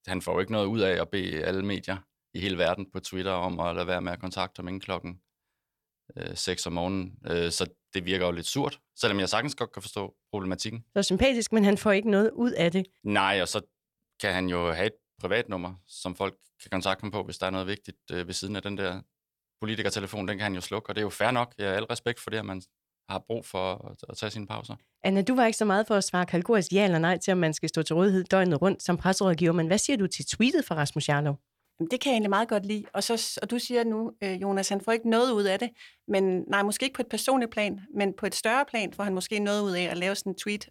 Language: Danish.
han får jo ikke noget ud af at bede alle medier i hele verden på Twitter om at lade være med at kontakte ham inden klokken 6 om morgenen. Øh, så det virker jo lidt surt, selvom jeg sagtens godt kan forstå problematikken. Det er sympatisk, men han får ikke noget ud af det. Nej, og så kan han jo have et privatnummer, som folk kan kontakte ham på, hvis der er noget vigtigt øh, ved siden af den der politikertelefon, den kan han jo slukke, og det er jo fair nok. Jeg ja, har al respekt for det, at man har brug for at tage sine pauser. Anna, du var ikke så meget for at svare kalkorisk ja eller nej til, at man skal stå til rådighed døgnet rundt som presserådgiver, men hvad siger du til tweetet fra Rasmus Jarlow? Det kan jeg egentlig meget godt lide. Og, så, og du siger nu, Jonas, han får ikke noget ud af det. Men, nej, måske ikke på et personligt plan, men på et større plan får han måske noget ud af at lave sådan en tweet